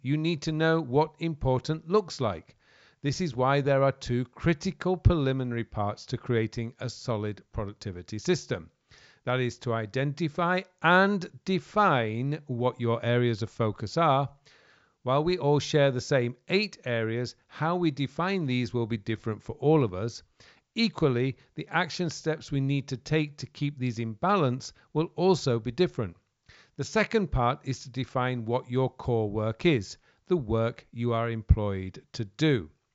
you need to know what important looks like. This is why there are two critical preliminary parts to creating a solid productivity system that is, to identify and define what your areas of focus are. While we all share the same eight areas, how we define these will be different for all of us. Equally, the action steps we need to take to keep these in balance will also be different. The second part is to define what your core work is the work you are employed to do.